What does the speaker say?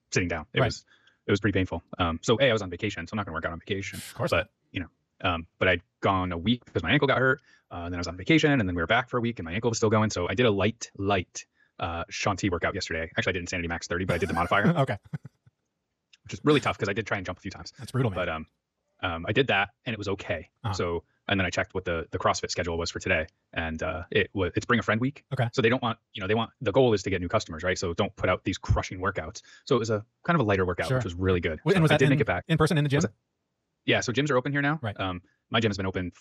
sitting down It right. was it was pretty painful um, So a I was on vacation, so I'm not gonna work out on vacation. Of course that you know um, But I'd gone a week because my ankle got hurt uh, And then I was on vacation and then we were back for a week and my ankle was still going so I did a light light uh, Shanti workout yesterday. Actually, I did Insanity Max 30, but I did the modifier. okay, which is really tough because I did try and jump a few times. That's brutal, man. But um, um I did that and it was okay. Uh-huh. So, and then I checked what the the CrossFit schedule was for today, and uh, it was it's Bring a Friend Week. Okay, so they don't want you know they want the goal is to get new customers, right? So don't put out these crushing workouts. So it was a kind of a lighter workout sure. which was really good and so was that I did in, make it back in person in the gym yeah so gyms are open here now right um, my gym has been open